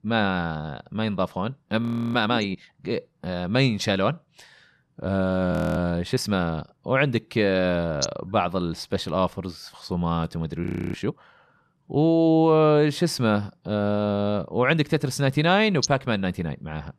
ما ما ينضافون ما ما ما uh, ينشالون. شو اسمه وعندك بعض السبيشل اوفرز خصومات وما ادري وشو. وش اسمه أه... وعندك تترس 99 وباك مان 99 معاها